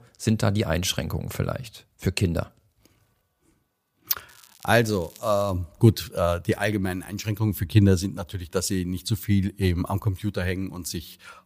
sind da die Einschränkungen vielleicht für Kinder? Also äh, gut, äh, die allgemeinen Einschränkungen für Kinder sind natürlich, dass sie nicht zu so viel eben am Computer hängen und sich